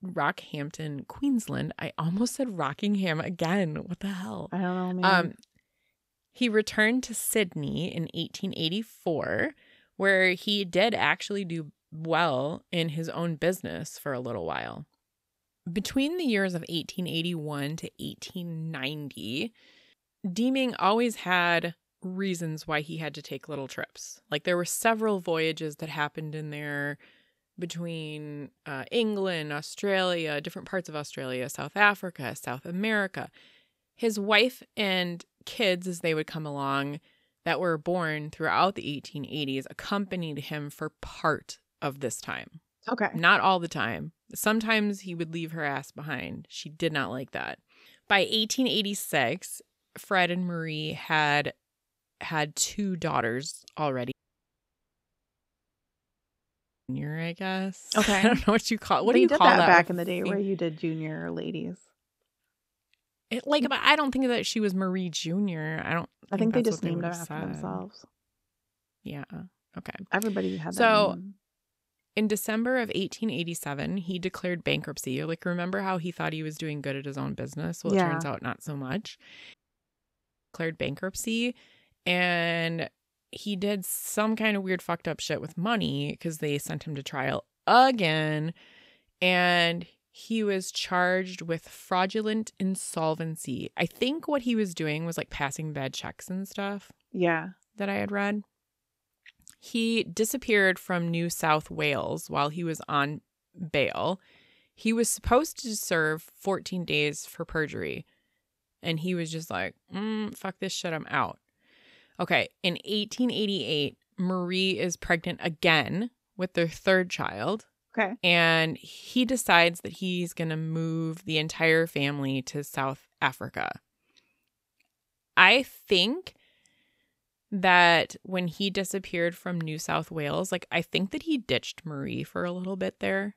Rockhampton, Queensland, I almost said Rockingham again. What the hell? I don't know. Um, he returned to Sydney in 1884. Where he did actually do well in his own business for a little while. Between the years of 1881 to 1890, Deeming always had reasons why he had to take little trips. Like there were several voyages that happened in there between uh, England, Australia, different parts of Australia, South Africa, South America. His wife and kids, as they would come along, that were born throughout the 1880s accompanied him for part of this time. Okay. Not all the time. Sometimes he would leave her ass behind. She did not like that. By 1886, Fred and Marie had had two daughters already. Jr, I guess. Okay. I don't know what you call What do you did call that, that back that? in the day where you did junior ladies? It, like I don't think that she was Marie Junior. I don't. I think, think they that's just they named her after said. themselves. Yeah. Okay. Everybody has. So that um... in December of 1887, he declared bankruptcy. Like remember how he thought he was doing good at his own business? Well, it yeah. turns out not so much. declared bankruptcy, and he did some kind of weird fucked up shit with money because they sent him to trial again, and. He was charged with fraudulent insolvency. I think what he was doing was like passing bad checks and stuff. Yeah. That I had read. He disappeared from New South Wales while he was on bail. He was supposed to serve 14 days for perjury. And he was just like, mm, fuck this shit, I'm out. Okay. In 1888, Marie is pregnant again with their third child. Okay. And he decides that he's going to move the entire family to South Africa. I think that when he disappeared from New South Wales, like, I think that he ditched Marie for a little bit there.